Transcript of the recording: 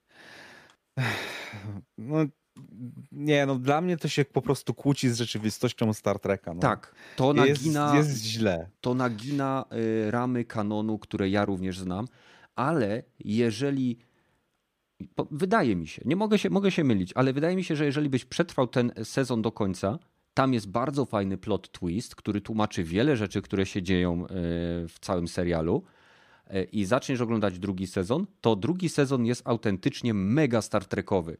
no. Nie, no dla mnie to się po prostu kłóci z rzeczywistością Star Treka. No. Tak, To jest, nagina, jest źle. To nagina ramy kanonu, które ja również znam, ale jeżeli. Wydaje mi się, nie mogę się, mogę się mylić, ale wydaje mi się, że jeżeli byś przetrwał ten sezon do końca, tam jest bardzo fajny plot. Twist, który tłumaczy wiele rzeczy, które się dzieją w całym serialu. I zaczniesz oglądać drugi sezon, to drugi sezon jest autentycznie mega Star Trekowy.